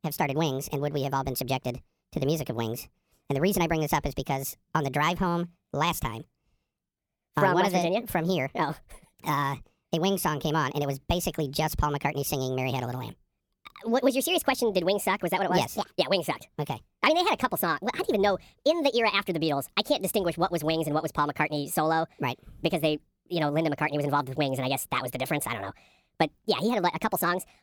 have started Wings, and would we have all been subjected to the music of Wings? And the reason I bring this up is because on the drive home last time... From on West the, Virginia? From here. Oh. uh... A Wings song came on and it was basically just Paul McCartney singing Mary Had a Little Lamb. Uh, what was your serious question, did Wings suck? Was that what it was? Yes. Yeah. Yeah, Wings sucked. Okay. I mean, they had a couple songs. Well, I didn't even know in the era after the Beatles, I can't distinguish what was Wings and what was Paul McCartney solo. Right. Because they, you know, Linda McCartney was involved with Wings and I guess that was the difference. I don't know. But yeah, he had a, a couple songs.